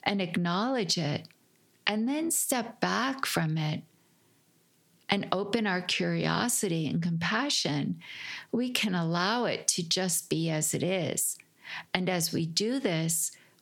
and acknowledge it and then step back from it and open our curiosity and compassion, we can allow it to just be as it is. And as we do this,